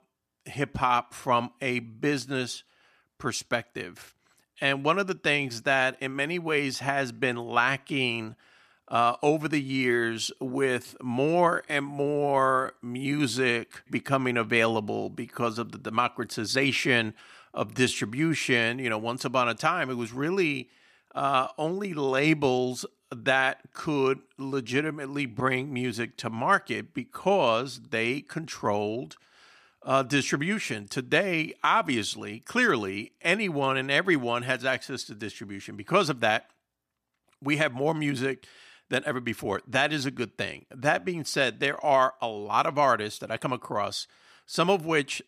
hip-hop from a business Perspective. And one of the things that in many ways has been lacking uh, over the years with more and more music becoming available because of the democratization of distribution, you know, once upon a time, it was really uh, only labels that could legitimately bring music to market because they controlled. Uh, distribution. Today, obviously, clearly, anyone and everyone has access to distribution. Because of that, we have more music than ever before. That is a good thing. That being said, there are a lot of artists that I come across, some of which